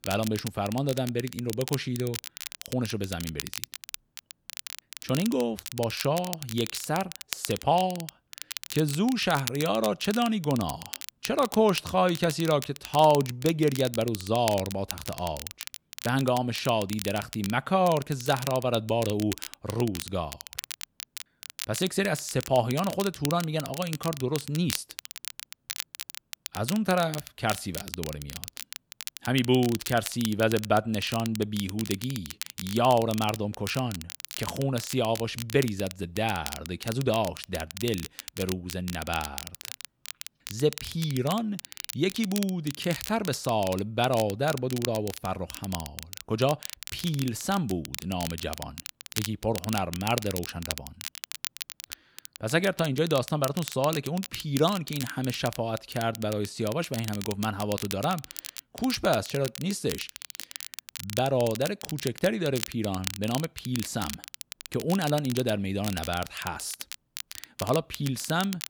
و الان بهشون فرمان دادن برید این رو بکشید و خونش رو به زمین بریزید چون این گفت با شاه یک سر سپاه که زو شهریا را چه دانی گناه چرا کشت خواهی کسی را که تاج بگرید برو زار با تخت آج به هنگام شادی درختی مکار که زهر آورد بار او روزگار پس یک سری از سپاهیان خود توران میگن آقا این کار درست نیست از اون طرف کرسی و از دوباره میاد همی بود کرسی و از بد نشان به بیهودگی یار مردم کشان که خون سیاوش بریزد ز درد که از او داشت در دل به روز نبرد ز پیران یکی بود کهتر به سال برادر با را و فرخ همال کجا پیلسم بود نام جوان یکی پر هنر مرد روشن روان پس اگر تا اینجا داستان براتون ساله که اون پیران که این همه شفاعت کرد برای سیاوش و این همه گفت من هواتو دارم کوش بس چرا نیستش برادر کوچکتری داره پیران به نام پیلسم که اون الان اینجا در میدان نبرد هست و حالا پیلسم